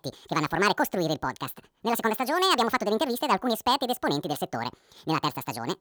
che vanno a formare e costruire il podcast. Nella seconda stagione abbiamo fatto delle interviste da alcuni esperti ed esponenti del settore. Nella terza stagione